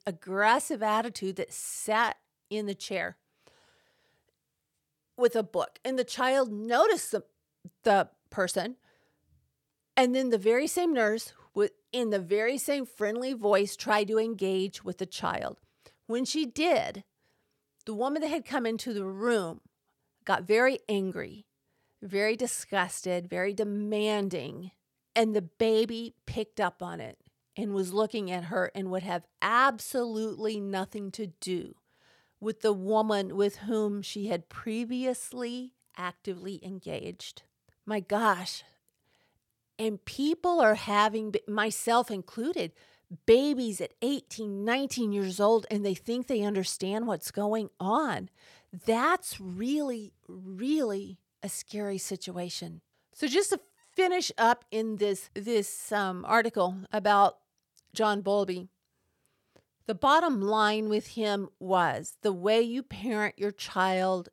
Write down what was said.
aggressive attitude that sat in the chair with a book. And the child noticed the, the person and then the very same nurse in the very same friendly voice tried to engage with the child when she did the woman that had come into the room got very angry very disgusted very demanding and the baby picked up on it and was looking at her and would have absolutely nothing to do with the woman with whom she had previously actively engaged. my gosh. And people are having, myself included, babies at 18, 19 years old, and they think they understand what's going on. That's really, really a scary situation. So, just to finish up in this this, um, article about John Bowlby, the bottom line with him was the way you parent your child